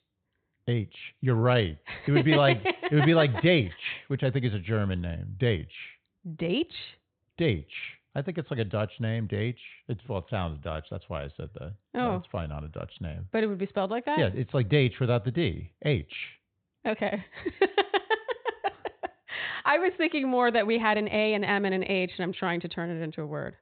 H. You're right. It would be like, it would be like Deitch, which I think is a German name. Deitch. Deitch? Deitch. I think it's like a Dutch name, Deitch. It's, well, it sounds Dutch. That's why I said that. Oh. Yeah, it's probably not a Dutch name. But it would be spelled like that? Yeah. It's like Deitch without the D. H. Okay. I was thinking more that we had an A and M and an H and I'm trying to turn it into a word.